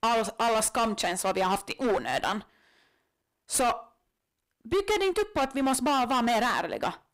all, alla skamkänslor vi har haft i onödan, så bygger det inte upp på att vi måste bara vara mer ärliga?